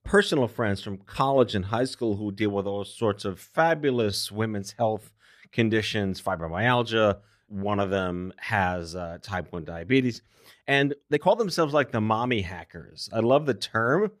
personal friends from college and high school who deal with all sorts of fabulous women's health conditions fibromyalgia one of them has uh, type 1 diabetes and they call themselves like the mommy hackers i love the term